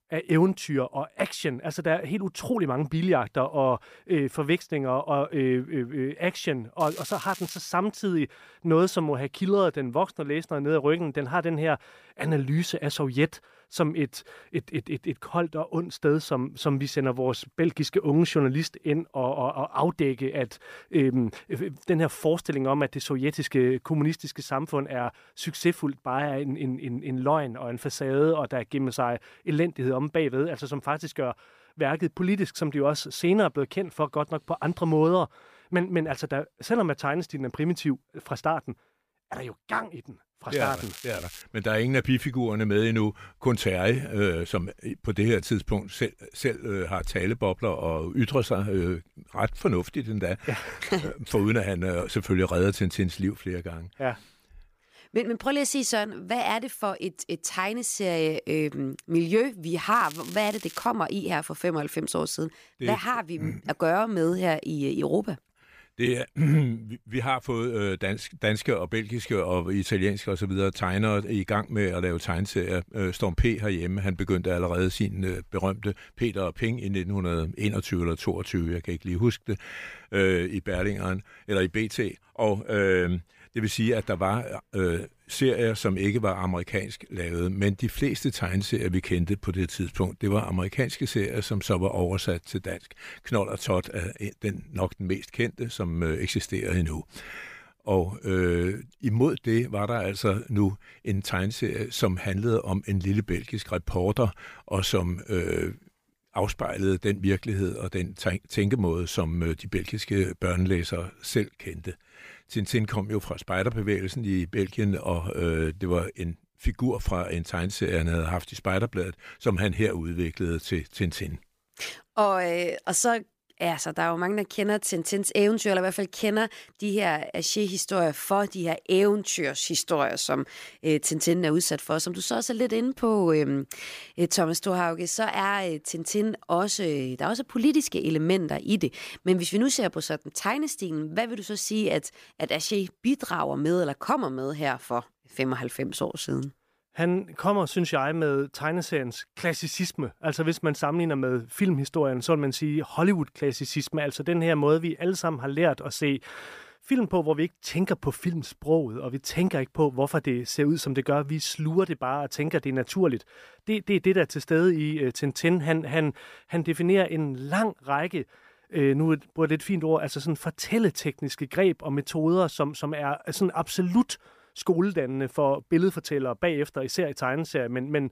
af eventyr og action. Altså, der er helt utrolig mange biljagter og øh, forviklinger og øh, øh, action, og, og, så har den så samtidig noget, som må have kildret den voksne læsner ned af ryggen. Den har den her analyse af Sovjet, som et, et, et, et, et, koldt og ondt sted, som, som, vi sender vores belgiske unge journalist ind og, og, og afdække, at øh, den her forestilling om, at det sovjetiske kommunistiske samfund er succesfuldt bare er en en, en, en, løgn og en facade, og der gemmer sig elendighed om bagved, altså som faktisk gør værket politisk, som de jo også senere er blevet kendt for, godt nok på andre måder. Men, men altså, der, selvom at tegnestilen er primitiv fra starten, er der jo gang i den. Fra starten. Det er der, det er der. Men der er ingen af bifigurerne med endnu, kun Terje, øh, som på det her tidspunkt selv, selv øh, har talebobler og ytrer sig øh, ret fornuftigt endda, ja. uden at han øh, selvfølgelig redder til hendes liv flere gange. Ja. Men, men prøv lige at sige sådan, hvad er det for et, et tegneserie, øh, miljø vi har? Hvad er det, det kommer i her for 95 år siden? Det... Hvad har vi at gøre med her i, i Europa? Det er, vi har fået danske og belgiske og italienske og så videre tegnere i gang med at lave tegneserier. Storm P. herhjemme, han begyndte allerede sin berømte Peter og Penge i 1921 eller 22, jeg kan ikke lige huske det, i Berlingeren eller i BT. Og, øh, det vil sige, at der var øh, serier, som ikke var amerikansk lavet, men de fleste tegneserier, vi kendte på det tidspunkt, det var amerikanske serier, som så var oversat til dansk. Knold og Todd er den, nok den mest kendte, som øh, eksisterer endnu. Og øh, imod det var der altså nu en tegneserie, som handlede om en lille belgisk reporter, og som. Øh, afspejlede den virkelighed og den tæn- tænkemåde som uh, de belgiske børnelæsere selv kendte. Tintin kom jo fra Spejderbevægelsen i Belgien og uh, det var en figur fra en tegneserie han havde haft i Spejderbladet, som han her udviklede til Tintin. og, øh, og så Altså, ja, der er jo mange, der kender Tintins eventyr, eller i hvert fald kender de her Agé-historier for de her eventyrshistorier, som øh, Tintin er udsat for. Som du så også er lidt inde på, øh, Thomas Storhauge, så er øh, Tintin også, der er også politiske elementer i det. Men hvis vi nu ser på sådan tegnestigen, hvad vil du så sige, at Agé at bidrager med eller kommer med her for 95 år siden? Han kommer, synes jeg, med tegneseriens klassicisme. Altså hvis man sammenligner med filmhistorien, så vil man sige hollywood klassicisme Altså den her måde, vi alle sammen har lært at se film på, hvor vi ikke tænker på filmsproget, og vi tænker ikke på, hvorfor det ser ud, som det gør. Vi sluger det bare og tænker, at det er naturligt. Det, det er det, der er til stede i uh, Tintin. Han, han, han definerer en lang række, uh, nu bruger et lidt fint ord, altså sådan fortælletekniske greb og metoder, som, som er altså sådan absolut skoledannende for billedfortæller bagefter, især i tegneserien, men, men